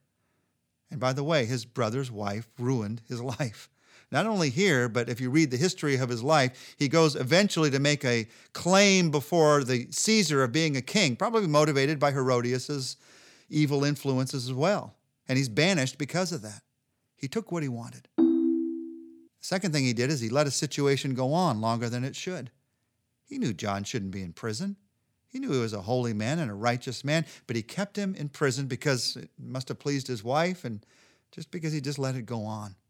and By the way, his brother's wife ruined his life. Not only here, but if you read the history of his life, he goes eventually to make a claim before the Caesar of being a king, probably motivated by Herodias's Evil influences as well, and he's banished because of that. He took what he wanted. The second thing he did is he let a situation go on longer than it should. He knew John shouldn't be in prison. He knew he was a holy man and a righteous man, but he kept him in prison because it must have pleased his wife and just because he just let it go on.